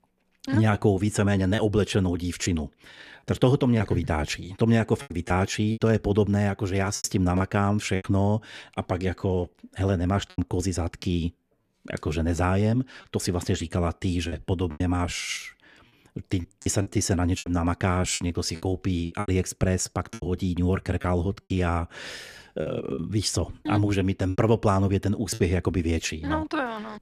nějakou no. víceméně neoblečenou dívčinu. Toho to mě jako vytáčí. To mě jako fakt vytáčí. To je podobné, jako že já se s tím namakám všechno a pak jako, hele, nemáš tam kozy zadky, že nezájem. To si vlastně říkala ty, že podobně máš, ty, ty, sa, ty, se, na něčem namakáš, někdo si koupí AliExpress, pak to hodí New Yorker kalhotky a uh, víš co. No. A může mi ten prvoplánově ten úspěch jakoby větší. No, no to je ono.